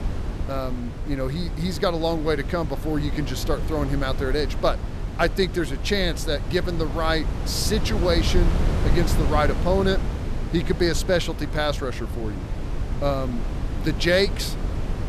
Um, you know he, he's got a long way to come before you can just start throwing him out there at edge. But I think there's a chance that given the right situation against the right opponent. He could be a specialty pass rusher for you. Um, the Jakes,